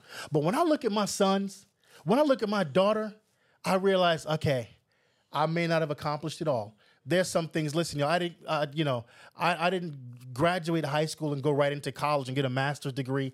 but when i look at my sons when i look at my daughter i realize okay i may not have accomplished it all there's some things Listen, I didn't, I, you know I, I didn't graduate high school and go right into college and get a master's degree